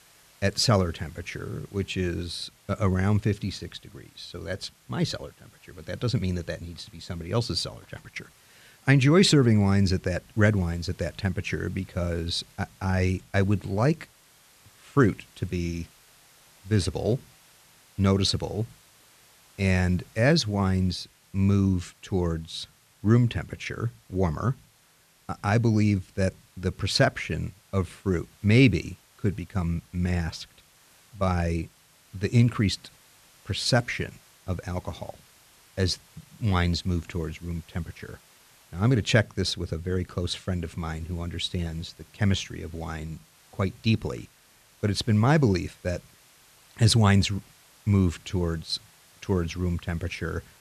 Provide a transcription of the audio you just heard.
at cellar temperature, which is around fifty six degrees. So that's my cellar temperature, but that doesn't mean that that needs to be somebody else's cellar temperature. I enjoy serving wines at that red wines at that temperature because I, I, I would like fruit to be visible, noticeable. And as wines move towards room temperature, warmer, I believe that the perception of fruit maybe could become masked by the increased perception of alcohol as wines move towards room temperature. Now, I'm going to check this with a very close friend of mine who understands the chemistry of wine quite deeply. But it's been my belief that as wines move towards towards room temperature,